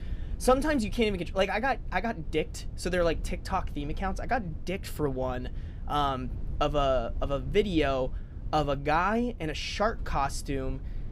sometimes you can't even get, like, I got, I got dicked, so they're, like, TikTok theme accounts, I got dicked for one, um, of a, of a video of a guy in a shark costume